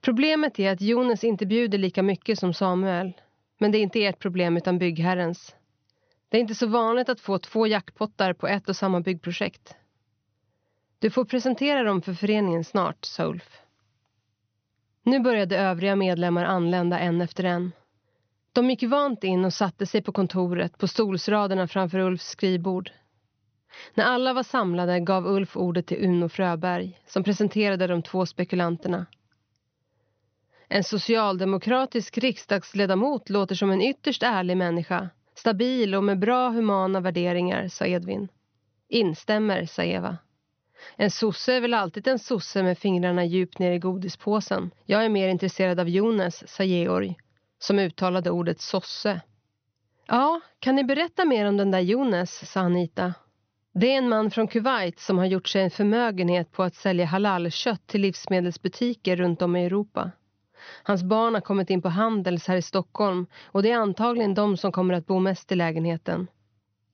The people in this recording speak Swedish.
Problemet är att Jonas inte bjuder lika mycket som Samuel. Men det är inte ert problem utan byggherrens. Det är inte så vanligt att få två jackpottar på ett och samma byggprojekt. Du får presentera dem för föreningen snart, sa Ulf. Nu började övriga medlemmar anlända en efter en. De gick vant in och satte sig på kontoret på stolsraderna framför Ulfs skrivbord. När alla var samlade gav Ulf ordet till Uno Fröberg som presenterade de två spekulanterna. En socialdemokratisk riksdagsledamot låter som en ytterst ärlig människa Stabil och med bra humana värderingar, sa Edvin. Instämmer, sa Eva. En sosse är väl alltid en sosse med fingrarna djupt ner i godispåsen. Jag är mer intresserad av Jones, sa Georg. Som uttalade ordet sosse. Ja, kan ni berätta mer om den där Jones, sa Anita. Det är en man från Kuwait som har gjort sig en förmögenhet på att sälja kött till livsmedelsbutiker runt om i Europa. Hans barn har kommit in på Handels här i Stockholm och det är antagligen de som kommer att bo mest i lägenheten.